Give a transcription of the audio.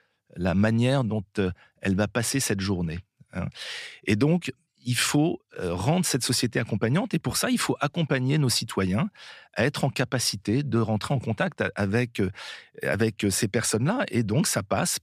la manière dont elle va passer cette journée. Et donc il faut rendre cette société accompagnante et pour ça, il faut accompagner nos citoyens à être en capacité de rentrer en contact avec, avec ces personnes-là. Et donc, ça passe